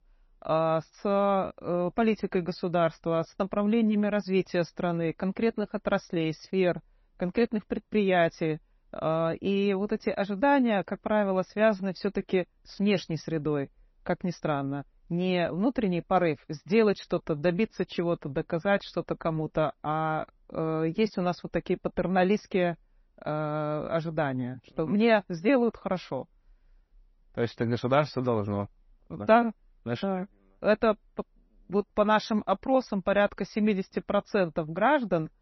с политикой государства, с направлениями развития страны, конкретных отраслей, сфер, конкретных предприятий. И вот эти ожидания, как правило, связаны все-таки с внешней средой, как ни странно. Не внутренний порыв сделать что-то, добиться чего-то, доказать что-то кому-то, а есть у нас вот такие патерналистские ожидания, что мне сделают хорошо. То есть это государство должно? Да. да. Значит... Это по, вот по нашим опросам порядка 70% граждан,